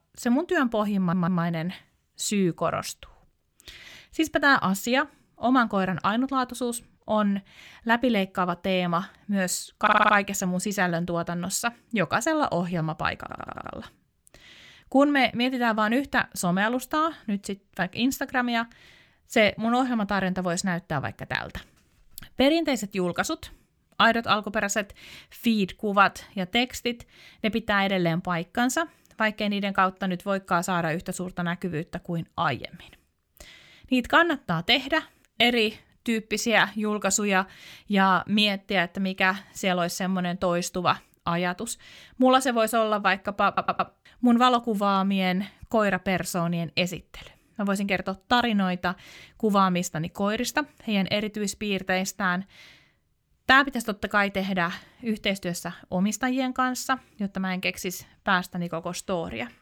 se mun työn pohjimmainen syy korostuu. Siispä tämä asia, oman koiran ainutlaatuisuus, on läpileikkaava teema myös kaikessa mun sisällön tuotannossa jokaisella ohjelmapaikalla. Kun me mietitään vain yhtä somealustaa, nyt sitten vaikka Instagramia, se mun ohjelmatarjonta voisi näyttää vaikka tältä. Perinteiset julkaisut, aidot alkuperäiset feed-kuvat ja tekstit, ne pitää edelleen paikkansa, vaikkei niiden kautta nyt voikkaa saada yhtä suurta näkyvyyttä kuin aiemmin. Niitä kannattaa tehdä eri tyyppisiä julkaisuja ja miettiä, että mikä siellä olisi semmoinen toistuva ajatus. Mulla se voisi olla vaikkapa mun valokuvaamien koirapersonien esittely. Mä voisin kertoa tarinoita kuvaamistani koirista, heidän erityispiirteistään, Tämä pitäisi totta kai tehdä yhteistyössä omistajien kanssa, jotta mä en keksis päästäni koko storia.